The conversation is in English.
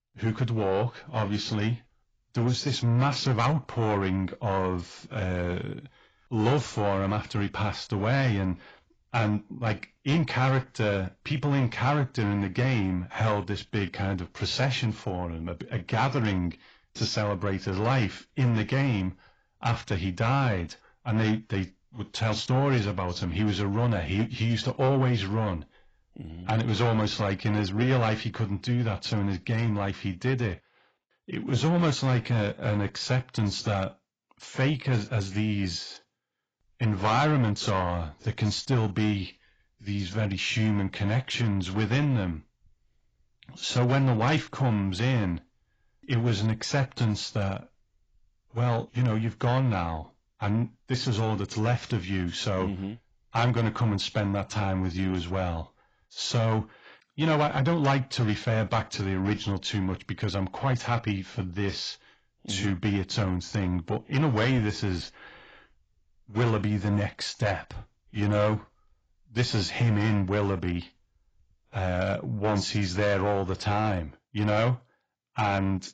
who could walk. Obviously, there was this massive outpouring of uh, love for him after he passed away, and and like in character, people in character in the game held this big kind of procession for him, a, a gathering. To celebrate his life in the game, after he died, and they they would tell stories about him. He was a runner. He, he used to always run, mm-hmm. and it was almost like in his real life he couldn't do that. So in his game life, he did it. It was almost like a, an acceptance that fake as as these environments are, there can still be these very human connections within them. So when the wife comes in. It was an acceptance that, well, you know, you've gone now, and this is all that's left of you. So mm-hmm. I'm gonna come and spend that time with you as well. So, you know, I, I don't like to refer back to the original too much because I'm quite happy for this mm-hmm. to be its own thing. But in a way, this is Willoughby the next step, you know? This is him in Willoughby uh once he's there all the time, you know? And